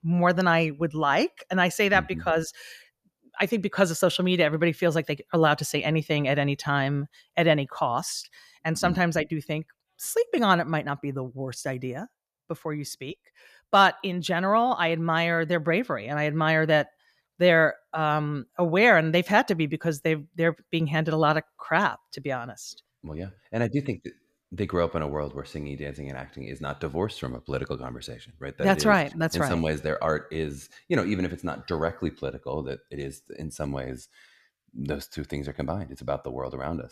more than I would like. And I say that mm-hmm. because I think because of social media, everybody feels like they're allowed to say anything at any time, at any cost. And sometimes mm-hmm. I do think sleeping on it might not be the worst idea before you speak. But in general, I admire their bravery and I admire that they're um, aware and they've had to be because they've, they're being handed a lot of crap, to be honest. Well, yeah. And I do think that they grew up in a world where singing dancing and acting is not divorced from a political conversation right that that's it is, right that's in right in some ways their art is you know even if it's not directly political that it is in some ways those two things are combined it's about the world around